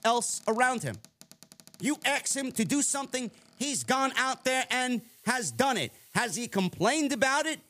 else around him. You ask him to do something, he's gone out there and has done it. Has he complained about it?